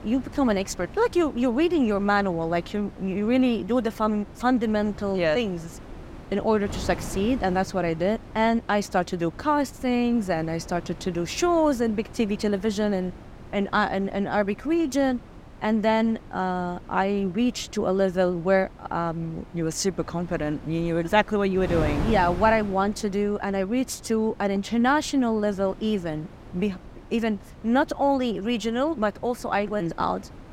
you become an expert. Like you, you're reading your manual. Like you, you really do the fun fundamental yeah. things in order to succeed, and that's what I did. And I started to do castings, and I started to do shows and big TV television and and uh, an Arabic region. And then uh, I reached to a level where um you were super competent. You knew exactly what you were doing. Yeah, what I want to do, and I reached to an international level even. Be, even not only regional but also I went out